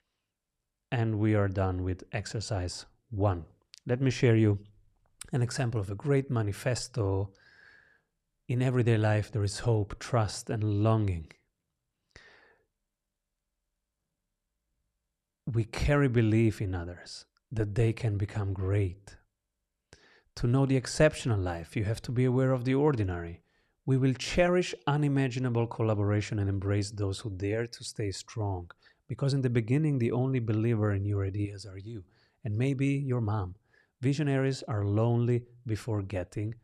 and we are done with exercise 1 let me share you an example of a great manifesto in everyday life there is hope trust and longing We carry belief in others that they can become great. To know the exceptional life, you have to be aware of the ordinary. We will cherish unimaginable collaboration and embrace those who dare to stay strong. Because in the beginning, the only believer in your ideas are you and maybe your mom. Visionaries are lonely before getting